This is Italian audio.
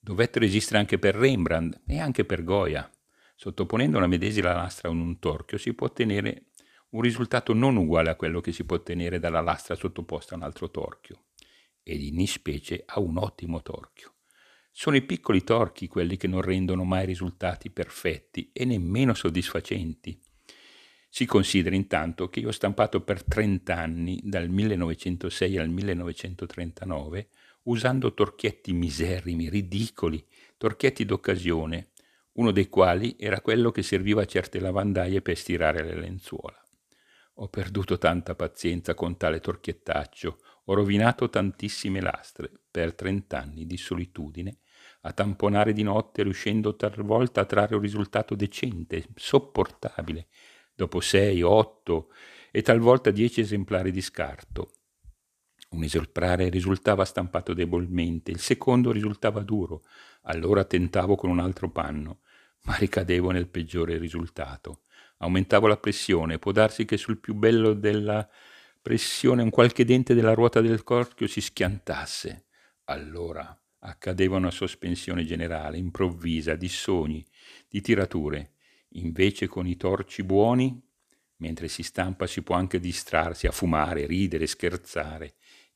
Dovettero esistere anche per Rembrandt e anche per Goya. Sottoponendo una medesima la lastra a un torchio si può ottenere un risultato non uguale a quello che si può ottenere dalla lastra sottoposta a un altro torchio, ed in specie a un ottimo torchio. Sono i piccoli torchi quelli che non rendono mai risultati perfetti e nemmeno soddisfacenti. Si considera intanto che io ho stampato per 30 anni, dal 1906 al 1939, usando torchietti miserrimi, ridicoli, torchietti d'occasione, uno dei quali era quello che serviva a certe lavandaie per stirare le lenzuola. Ho perduto tanta pazienza con tale torchiettaccio, ho rovinato tantissime lastre per 30 anni di solitudine, a tamponare di notte riuscendo talvolta a trarre un risultato decente, sopportabile, Dopo sei, otto e talvolta dieci esemplari di scarto. Un esemplare risultava stampato debolmente, il secondo risultava duro. Allora tentavo con un altro panno, ma ricadevo nel peggiore risultato. Aumentavo la pressione: può darsi che sul più bello della pressione un qualche dente della ruota del corchio si schiantasse. Allora accadeva una sospensione generale, improvvisa, di sogni, di tirature. Invece con i torci buoni, mentre si stampa si può anche distrarsi a fumare, ridere, scherzare.